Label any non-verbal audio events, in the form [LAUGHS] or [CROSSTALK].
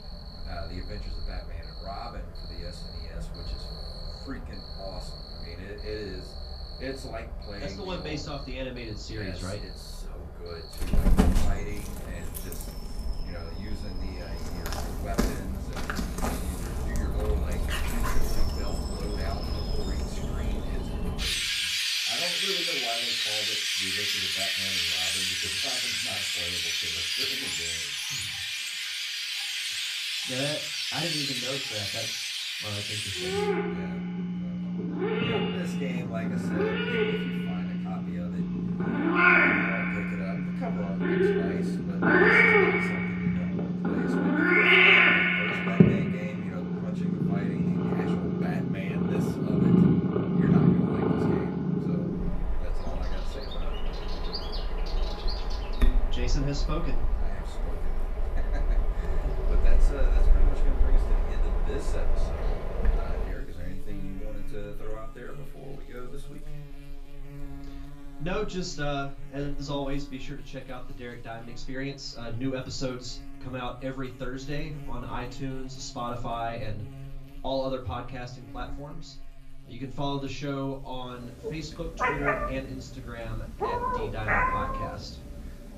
uh, the Adventures of Batman and Robin for the SNES, which is freaking awesome. I mean, it, it is, it's like playing. That's the one the old, based off the animated series, yes, right? It's so good too. like the fighting and just you know using the uh, your your weapons and you know you your do your whole like utility belt load out before each screen it's great i don't really know why they called it the adventures of batman and robin because robin's not a playable character in the game [LAUGHS] yeah that i didn't even know that that's well wow, that's interesting yeah well, yeah this game like i said if you find a copy of it and you wanna pick it up. The cover art looks nice, but this is not something you're gonna to wanna to play. especially if you're a fan of the first Batman game, you know, the punching, the fighting, the the actual Batmanness of it, you're not gonna like this game. So that's all I gotta say about it. Jason has spoken. I have spoken. [LAUGHS] but that's uh that's pretty much gonna bring us to the end of this episode. Uh Derek, is there anything you wanted to throw out there before we go this week? No, just uh, as always, be sure to check out the Derek Diamond Experience. Uh, new episodes come out every Thursday on iTunes, Spotify, and all other podcasting platforms. Uh, you can follow the show on Facebook, Twitter, and Instagram at D Diamond Podcast.